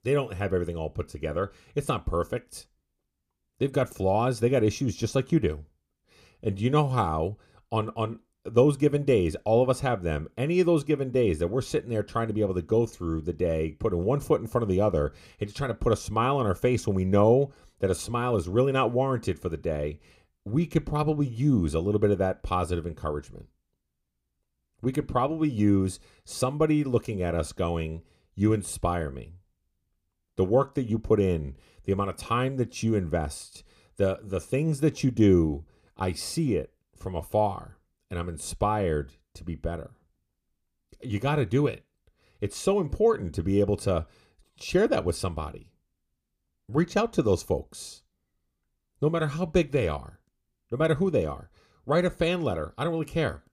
they don't have everything all put together it's not perfect they've got flaws they got issues just like you do and you know how on on those given days all of us have them any of those given days that we're sitting there trying to be able to go through the day putting one foot in front of the other and just trying to put a smile on our face when we know that a smile is really not warranted for the day we could probably use a little bit of that positive encouragement we could probably use somebody looking at us going, You inspire me. The work that you put in, the amount of time that you invest, the, the things that you do, I see it from afar and I'm inspired to be better. You got to do it. It's so important to be able to share that with somebody. Reach out to those folks, no matter how big they are, no matter who they are. Write a fan letter. I don't really care